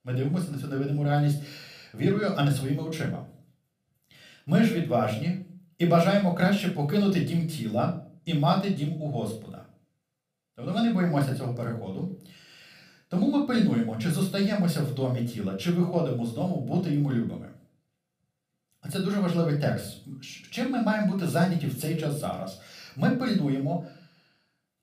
Ми дивимося на цю невидиму реальність вірою, а не своїми очима. Ми ж відважні і бажаємо краще покинути дім тіла і мати дім у Господа. Тобто ми не боїмося цього переходу. Тому ми пильнуємо, чи зостаємося в домі тіла, чи виходимо з дому, бути йому любими. А це дуже важливий текст. Чим ми маємо бути зайняті в цей час зараз? Ми пильнуємо,